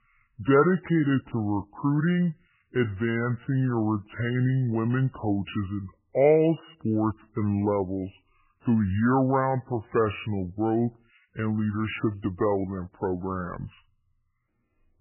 dedicated to recruiting, advancing, or retaining women coaches in all sports and levels through year-round professional growth and leadership development programs.